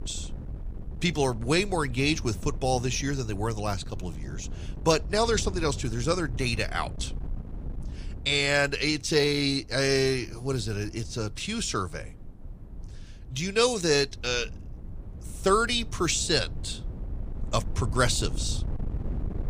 People are way more engaged with football this year than they were in the last couple of years. But now there's something else too. There's other data out. And it's a a what is it? It's a pew survey. Do you know that uh, 30% of progressives,